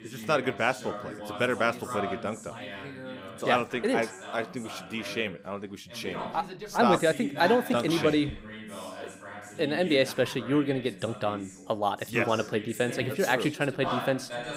it's just not a good basketball play. It's a better basketball play to get dunked on. So yeah, I don't think it is. I, I think we should de shame it. I don't think we should shame it. Stop, I'm with you. I think I don't think anybody shaming. in the NBA, especially, you're going to get dunked on a lot if yes. you want to play defense. Like That's if you're true. actually trying to play defense,